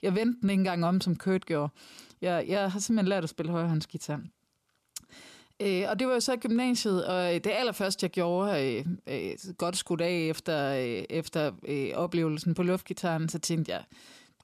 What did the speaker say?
Jeg vendte den ikke engang om, som Kurt gjorde. Jeg, jeg har simpelthen lært at spille højhåndskitern. Og det var jo så gymnasiet, og det allerførste, jeg gjorde, jeg godt skudt af efter, efter oplevelsen på luftgitarren, så tænkte jeg,